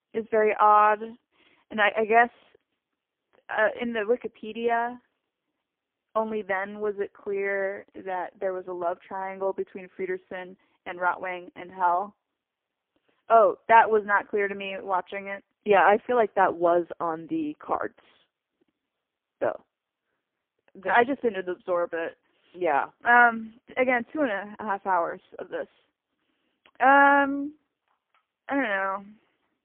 is very odd, and I, I guess uh, in the Wikipedia. Only then was it clear that there was a love triangle between Friederson and Rotwang and Hell. Oh, that was not clear to me watching it. Yeah, I feel like that was on the cards though. The- I just didn't absorb it. Yeah. Um again, two and a half hours of this. Um I don't know.